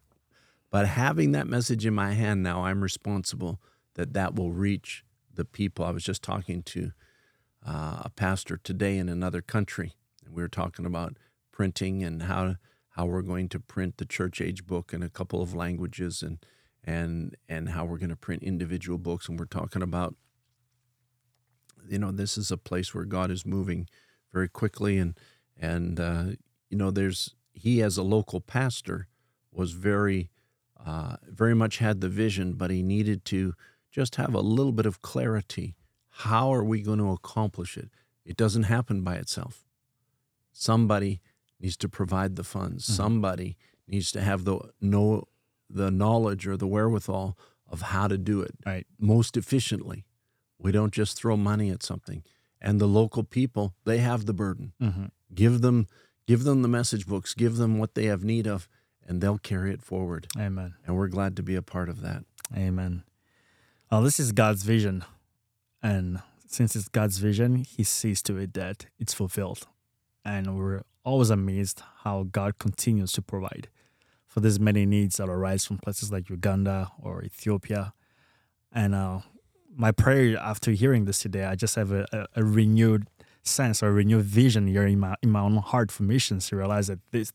But having that message in my hand now, I'm responsible that that will reach the people. I was just talking to uh, a pastor today in another country, and we were talking about printing and how. How we're going to print the Church Age book in a couple of languages, and and and how we're going to print individual books, and we're talking about, you know, this is a place where God is moving very quickly, and and uh, you know, there's he as a local pastor was very, uh, very much had the vision, but he needed to just have a little bit of clarity. How are we going to accomplish it? It doesn't happen by itself. Somebody. Needs to provide the funds. Mm-hmm. Somebody needs to have the no, know, the knowledge or the wherewithal of how to do it right most efficiently. We don't just throw money at something. And the local people, they have the burden. Mm-hmm. Give them, give them the message books. Give them what they have need of, and they'll carry it forward. Amen. And we're glad to be a part of that. Amen. Well, this is God's vision, and since it's God's vision, He sees to it that it's fulfilled, and we're. Always amazed how God continues to provide for these many needs that arise from places like Uganda or Ethiopia. And uh, my prayer after hearing this today, I just have a, a, a renewed sense or a renewed vision here in my, in my own heart for missions to realize that this,